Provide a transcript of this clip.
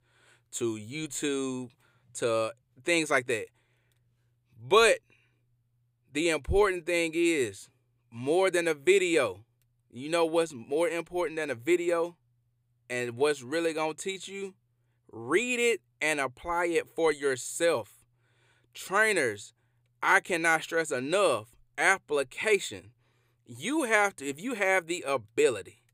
to YouTube to things like that. But the important thing is more than a video. You know what's more important than a video, and what's really gonna teach you? Read it and apply it for yourself. Trainers, I cannot stress enough. Application, you have to. If you have the ability